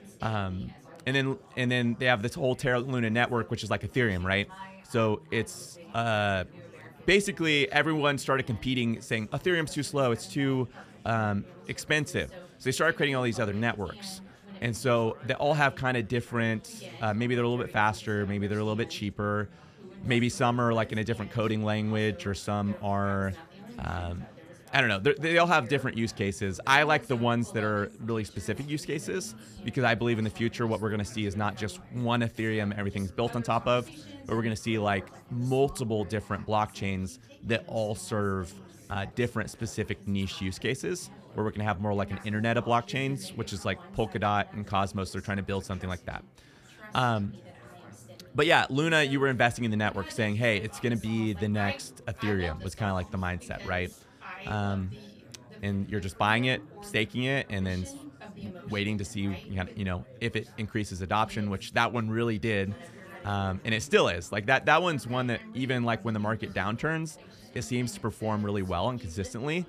and then and then they have this whole Terra Luna network which is like Ethereum, right? So it's uh, basically everyone started competing saying ethereum's too slow, it's too um, expensive. So they started creating all these other networks. and so they all have kind of different uh, maybe they're a little bit faster, maybe they're a little bit cheaper. Maybe some are like in a different coding language, or some are, um, I don't know. They're, they all have different use cases. I like the ones that are really specific use cases because I believe in the future, what we're going to see is not just one Ethereum everything's built on top of, but we're going to see like multiple different blockchains that all serve uh, different specific niche use cases where we're going to have more like an internet of blockchains, which is like Polkadot and Cosmos. They're trying to build something like that. Um, but yeah, Luna, you were investing in the network, saying, "Hey, it's going to be the next Ethereum." Was kind of like the mindset, right? Um, and you're just buying it, staking it, and then waiting to see, you know, if it increases adoption, which that one really did, um, and it still is like that. That one's one that even like when the market downturns, it seems to perform really well and consistently.